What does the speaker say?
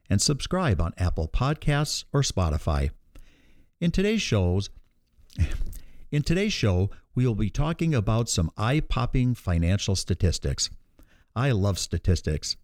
and subscribe on Apple Podcasts or Spotify. In today's shows, in today's show, we will be talking about some eye popping financial statistics. I love statistics.